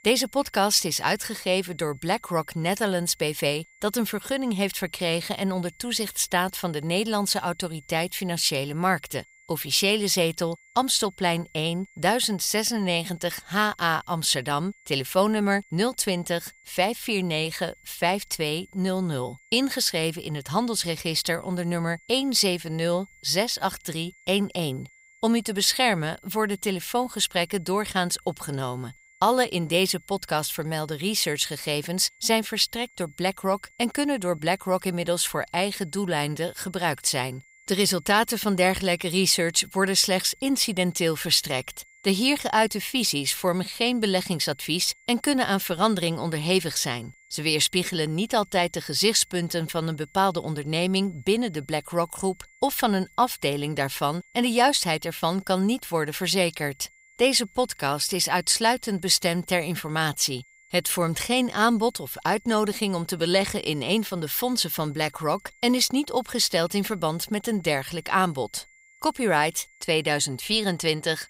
Deze podcast is uitgegeven door BlackRock Netherlands B.V. dat een vergunning heeft verkregen en onder toezicht staat van de Nederlandse Autoriteit Financiële Markten. Officiële zetel, Amstelplein 1, 1096 HA Amsterdam, telefoonnummer 020-549-5200. Ingeschreven in het handelsregister onder nummer 170-683-11. Om u te beschermen worden telefoongesprekken doorgaans opgenomen. Alle in deze podcast vermelde researchgegevens zijn verstrekt door BlackRock en kunnen door BlackRock inmiddels voor eigen doeleinden gebruikt zijn. De resultaten van dergelijke research worden slechts incidenteel verstrekt. De hier geuite visies vormen geen beleggingsadvies en kunnen aan verandering onderhevig zijn. Ze weerspiegelen niet altijd de gezichtspunten van een bepaalde onderneming binnen de BlackRock-groep of van een afdeling daarvan en de juistheid daarvan kan niet worden verzekerd. Deze podcast is uitsluitend bestemd ter informatie. Het vormt geen aanbod of uitnodiging om te beleggen in een van de fondsen van BlackRock en is niet opgesteld in verband met een dergelijk aanbod. Copyright 2024